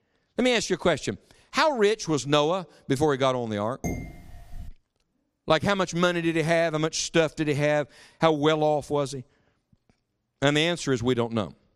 Let me ask you a question How rich was Noah before he got on the ark? Like, how much money did he have? How much stuff did he have? How well off was he? And the answer is, we don't know.